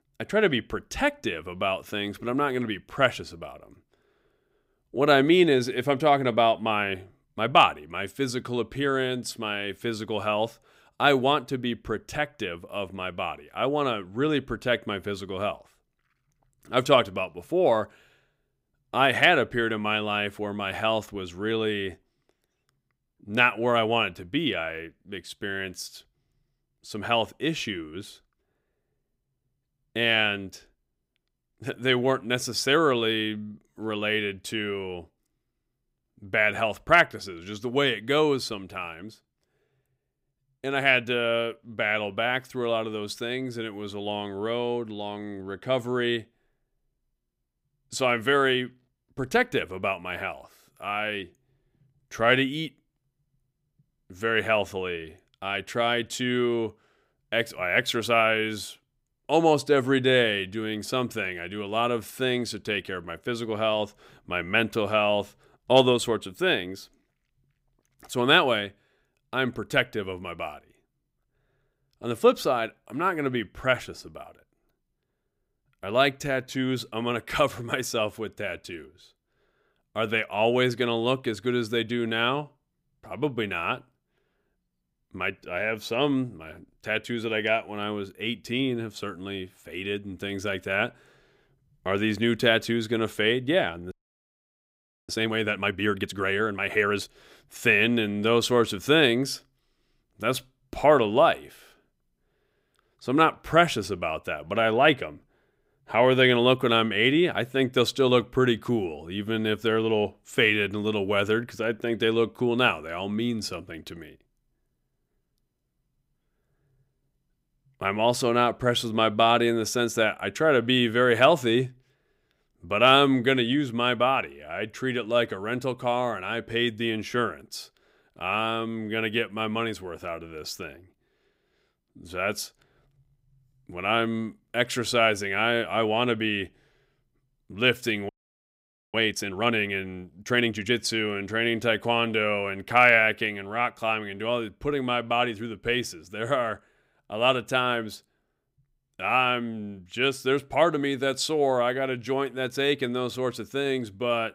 i try to be protective about things but i'm not going to be precious about them what i mean is if i'm talking about my my body my physical appearance my physical health I want to be protective of my body. I want to really protect my physical health. I've talked about before, I had a period in my life where my health was really not where I wanted to be. I experienced some health issues, and they weren't necessarily related to bad health practices, just the way it goes sometimes and i had to battle back through a lot of those things and it was a long road, long recovery. So i'm very protective about my health. I try to eat very healthily. I try to ex- i exercise almost every day doing something. I do a lot of things to take care of my physical health, my mental health, all those sorts of things. So in that way I'm protective of my body. On the flip side, I'm not going to be precious about it. I like tattoos. I'm going to cover myself with tattoos. Are they always going to look as good as they do now? Probably not. My I have some my tattoos that I got when I was 18 have certainly faded and things like that. Are these new tattoos going to fade? Yeah, in the same way that my beard gets grayer and my hair is Thin and those sorts of things that's part of life, so I'm not precious about that, but I like them. How are they going to look when I'm 80? I think they'll still look pretty cool, even if they're a little faded and a little weathered, because I think they look cool now. They all mean something to me. I'm also not precious with my body in the sense that I try to be very healthy. But I'm going to use my body. I treat it like a rental car and I paid the insurance. I'm going to get my money's worth out of this thing. So that's when I'm exercising, I, I want to be lifting weights and running and training jujitsu and training taekwondo and kayaking and rock climbing and doing all this, putting my body through the paces. There are a lot of times. I'm just, there's part of me that's sore. I got a joint that's aching, those sorts of things, but